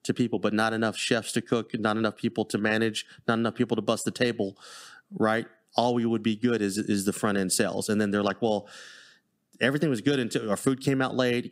to people but not enough chefs to cook not enough people to manage not enough people to bust the table right all we would be good is is the front end sales and then they're like well everything was good until our food came out late